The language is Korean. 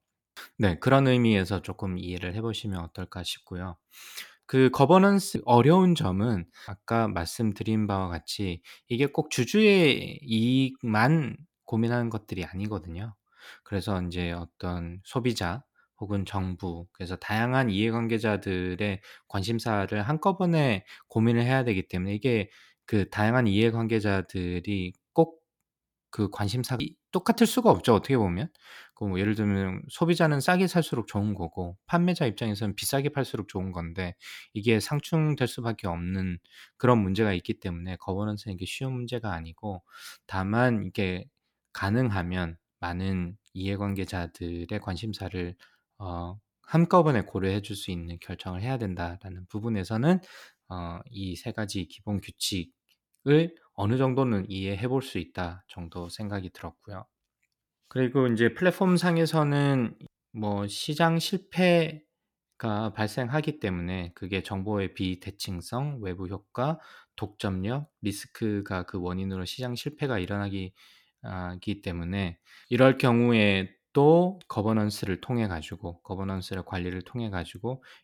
네, 그런 의미에서 조금 이해를 해보시면 어떨까 싶고요. 그 거버넌스 어려운 점은 아까 말씀드린 바와 같이 이게 꼭 주주의 이익만 고민하는 것들이 아니거든요. 그래서 이제 어떤 소비자 혹은 정부, 그래서 다양한 이해관계자들의 관심사를 한꺼번에 고민을 해야 되기 때문에 이게 그 다양한 이해관계자들이 꼭그 관심사가 똑같을 수가 없죠. 어떻게 보면. 뭐 예를 들면 소비자는 싸게 살수록 좋은 거고 판매자 입장에서는 비싸게 팔수록 좋은 건데 이게 상충될 수밖에 없는 그런 문제가 있기 때문에 거버넌스 이게 쉬운 문제가 아니고 다만 이게 가능하면 많은 이해관계자들의 관심사를 어 한꺼번에 고려해줄 수 있는 결정을 해야 된다라는 부분에서는 어 이세 가지 기본 규칙을 어느 정도는 이해해볼 수 있다 정도 생각이 들었고요. 그리고 이제 플랫폼 상에서는 뭐 시장 실패가 발생하기 때문에 그게 정보의 비대칭성, 외부 효과, 독점력, 리스크가 그 원인으로 시장 실패가 일어나기 아, 때문에 이럴 경우에 또 거버넌스를 통해 가지고 거버넌스를 관리를 통해 가지고